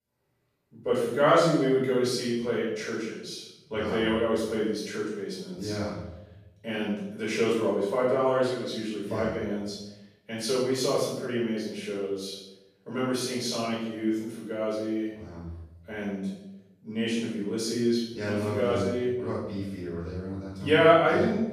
but Fugazi we would go to see play at churches. Like wow. they would always play these church basements. Yeah. And the shows were always five dollars. It was usually five yeah. bands. And so we saw some pretty amazing shows. I remember seeing Sonic Youth and Fugazi wow. and Nation of Ulysses yeah, and I love Fugazi. Them. What about Beefeater? Were they around at that time? Yeah, I yeah. didn't